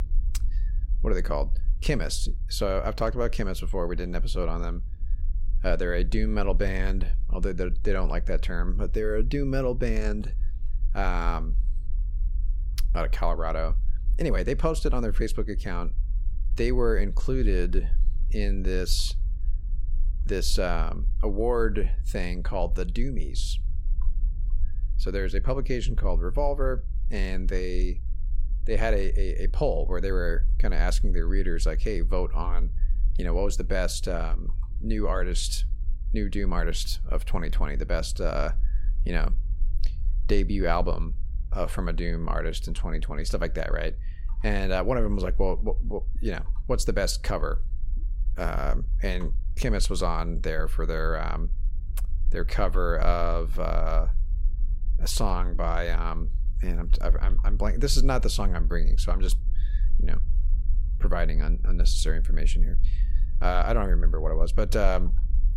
what are they called? Chemists. So I've talked about chemists before. We did an episode on them. Uh, they're a doom metal band, although they're, they're, they don't like that term. But they're a doom metal band um, out of Colorado. Anyway, they posted on their Facebook account. They were included in this this um, award thing called the Doomies. So there's a publication called Revolver, and they they had a, a, a poll where they were kind of asking their readers like, Hey, vote on, you know, what was the best, um, new artist, new doom artist of 2020, the best, uh, you know, debut album uh, from a doom artist in 2020, stuff like that. Right. And, uh, one of them was like, well, w- w-, you know, what's the best cover. Um, and chemists was on there for their, um, their cover of, uh, a song by, um, and I'm i I'm, I'm blank. This is not the song I'm bringing, so I'm just, you know, providing un, unnecessary information here. Uh, I don't even remember what it was, but um,